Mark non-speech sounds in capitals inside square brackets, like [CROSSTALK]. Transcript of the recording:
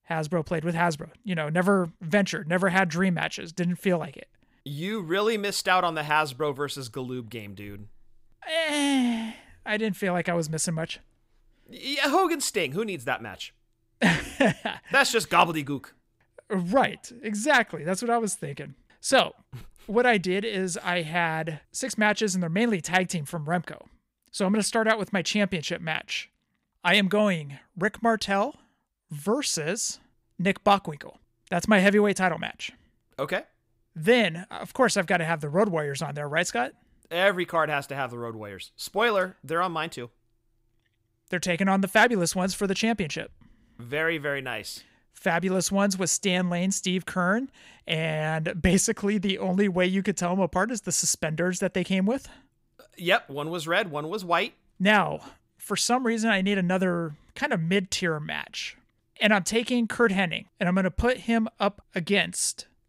Hasbro played with Hasbro. You know, never ventured, never had dream matches, didn't feel like it. You really missed out on the Hasbro versus Galoob game, dude. Eh, I didn't feel like I was missing much. Yeah, Hogan Sting. Who needs that match? [LAUGHS] That's just gobbledygook. Right, exactly. That's what I was thinking. So, what I did is I had six matches, and they're mainly tag team from Remco. So, I'm going to start out with my championship match. I am going Rick Martel versus Nick Bockwinkel. That's my heavyweight title match. Okay. Then, of course, I've got to have the Road Warriors on there, right, Scott? Every card has to have the Road Warriors. Spoiler, they're on mine too. They're taking on the fabulous ones for the championship. Very, very nice. Fabulous ones with Stan Lane, Steve Kern. And basically, the only way you could tell them apart is the suspenders that they came with. Uh, yep, one was red, one was white. Now, for some reason, I need another kind of mid tier match. And I'm taking Kurt Henning, and I'm going to put him up against